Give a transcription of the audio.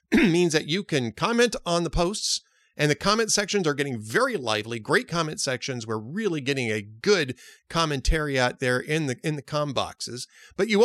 means that you can comment on the posts. And the comment sections are getting very lively, great comment sections. We're really getting a good commentary out there in the in the com boxes. But you